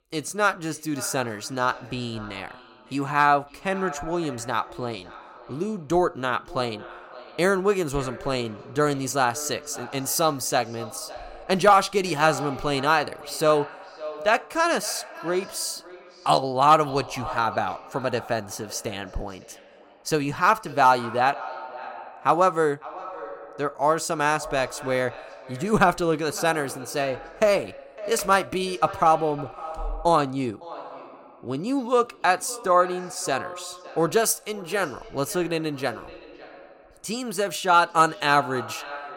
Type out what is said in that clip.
it's not just due to centers not being there you have kenrich williams not playing lou dort not playing aaron wiggins wasn't playing during these last six in, in some segments and Josh Giddy hasn't been playing either. So that kind of scrapes a lot of what you have out from a defensive standpoint. So you have to value that. However, there are some aspects where you do have to look at the centers and say, hey, this might be a problem on you. When you look at starting centers, or just in general, let's look at it in general. Teams have shot on average.